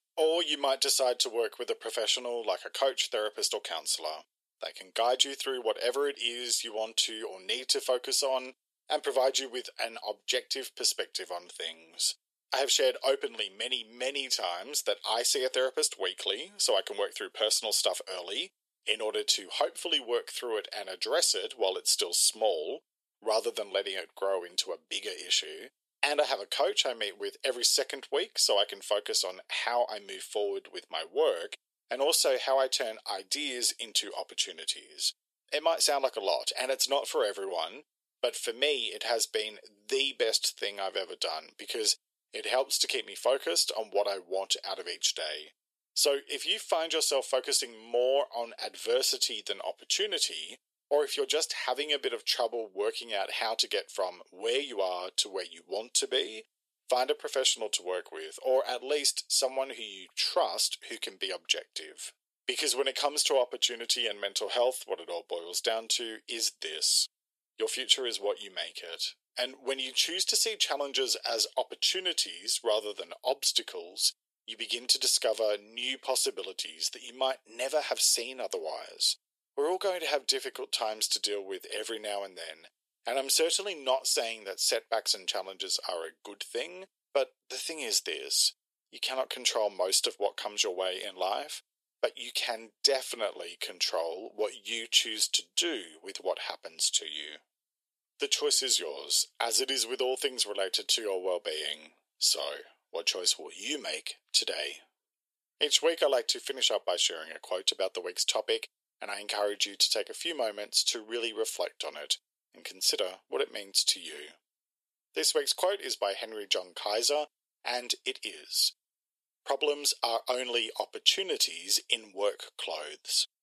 Or you might decide to work with a professional like a coach, therapist, or counselor. They can guide you through whatever it is you want to or need to focus on and provide you with an objective perspective on things. I have shared openly many, many times that I see a therapist weekly so I can work through personal stuff early in order to hopefully work through it and address it while it's still small. Rather than letting it grow into a bigger issue. And I have a coach I meet with every second week so I can focus on how I move forward with my work and also how I turn ideas into opportunities. It might sound like a lot and it's not for everyone, but for me, it has been the best thing I've ever done because it helps to keep me focused on what I want out of each day. So if you find yourself focusing more on adversity than opportunity, or if you're just having a bit of trouble working out how to get from where you are to where you want to be, find a professional to work with, or at least someone who you trust who can be objective. Because when it comes to opportunity and mental health, what it all boils down to is this your future is what you make it. And when you choose to see challenges as opportunities rather than obstacles, you begin to discover new possibilities that you might never have seen otherwise. We're all going to have difficult times to deal with every now and then, and I'm certainly not saying that setbacks and challenges are a good thing, but the thing is this, you cannot control most of what comes your way in life, but you can definitely control what you choose to do with what happens to you. The choice is yours, as it is with all things related to your well being. So what choice will you make today? Each week I like to finish up by sharing a quote about the week's topic. And I encourage you to take a few moments to really reflect on it and consider what it means to you. This week's quote is by Henry John Kaiser, and it is Problems are only opportunities in work clothes.